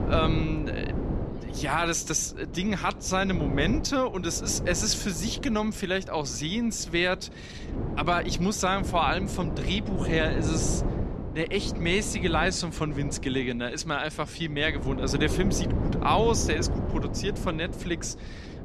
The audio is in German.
Ja, das, das Ding hat seine Momente und es ist, es ist für sich genommen vielleicht auch sehenswert. Aber ich muss sagen, vor allem vom Drehbuch her ist es eine echt mäßige Leistung von Vince Gilligan. Da ist man einfach viel mehr gewohnt. Also der Film sieht gut aus, der ist gut produziert von Netflix.